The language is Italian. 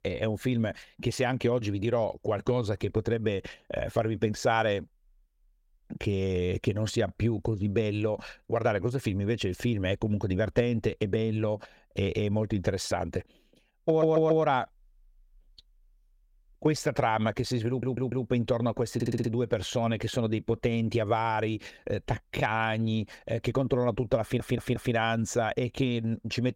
è un film che se anche oggi vi dirò qualcosa che potrebbe eh, farvi pensare che, che non sia più così bello guardare questo film invece il film è comunque divertente è bello e molto interessante ora questa trama che si sviluppa intorno a queste due persone che sono dei potenti avari eh, taccagni eh, che controllano tutta la finanza e che ci